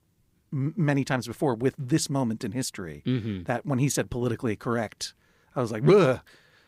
many times before. With this moment in history, mm-hmm. that when he said politically correct, I was like, Bleh,